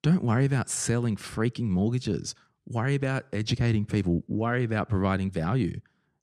don't worry about selling freaking mortgages. Worry about educating people. Worry about providing value.